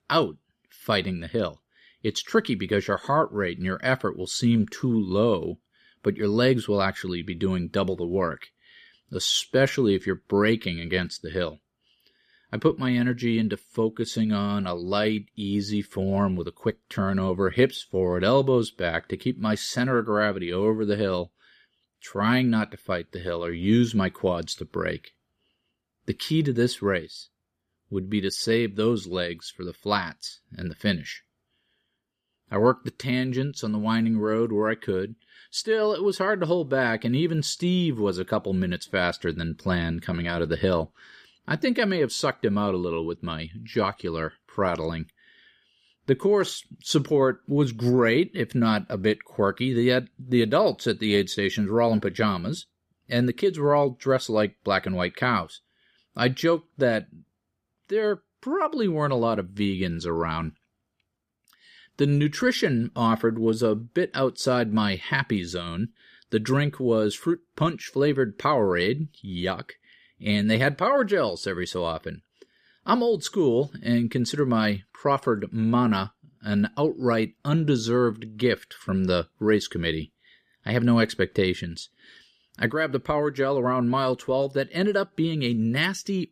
fighting the hill. It's tricky because your heart rate and your effort will seem too low, but your legs will actually be doing double the work, especially if you're braking against the hill. I put my energy into focusing on a light, easy form with a quick turnover, hips forward, elbows back, to keep my center of gravity over the hill, trying not to fight the hill or use my quads to break. The key to this race would be to save those legs for the flats and the finish. I worked the tangents on the winding road where I could. Still, it was hard to hold back, and even Steve was a couple minutes faster than planned coming out of the hill. I think I may have sucked him out a little with my jocular prattling. The course support was great, if not a bit quirky. The, ad- the adults at the aid stations were all in pajamas, and the kids were all dressed like black and white cows. I joked that there probably weren't a lot of vegans around. The nutrition offered was a bit outside my happy zone. The drink was fruit punch flavored Powerade. Yuck. And they had power gels every so often. I'm old school and consider my proffered mana an outright undeserved gift from the race committee. I have no expectations. I grabbed a power gel around mile 12 that ended up being a nasty